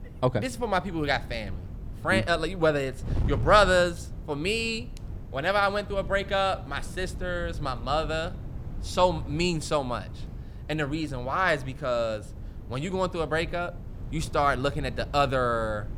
okay this is for my people who got family Friend, yeah. uh, whether it's your brothers for me whenever i went through a breakup my sisters my mother so mean so much and the reason why is because when you going through a breakup you start looking at the other